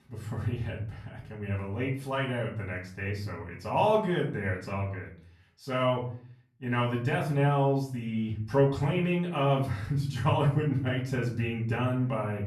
Before we head back, and we have a late flight out the next day. So it's all good there. It's all good. So. You know, the death knells, the proclaiming of the Jollywood nights as being done by